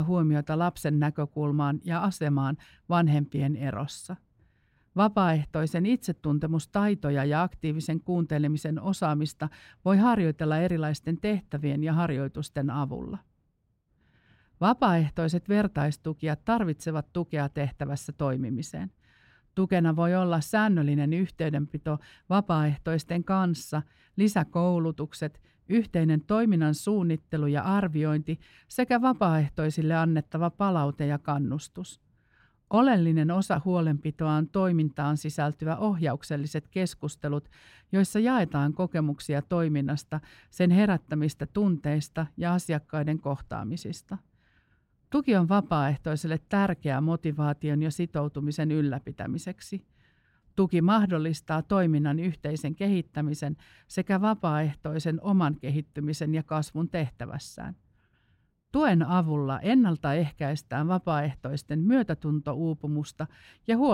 huomiota lapsen näkökulmaan ja asemaan vanhempien erossa. Vapaaehtoisen itsetuntemustaitoja ja aktiivisen kuuntelemisen osaamista voi harjoitella erilaisten tehtävien ja harjoitusten avulla. Vapaaehtoiset vertaistukijat tarvitsevat tukea tehtävässä toimimiseen. Tukena voi olla säännöllinen yhteydenpito vapaaehtoisten kanssa, lisäkoulutukset, yhteinen toiminnan suunnittelu ja arviointi sekä vapaaehtoisille annettava palaute ja kannustus. Oleellinen osa huolenpitoa on toimintaan sisältyvä ohjaukselliset keskustelut, joissa jaetaan kokemuksia toiminnasta, sen herättämistä tunteista ja asiakkaiden kohtaamisista. Tuki on vapaaehtoiselle tärkeä motivaation ja sitoutumisen ylläpitämiseksi. Tuki mahdollistaa toiminnan yhteisen kehittämisen sekä vapaaehtoisen oman kehittymisen ja kasvun tehtävässään. Tuen avulla ennaltaehkäistään vapaaehtoisten myötätuntouupumusta ja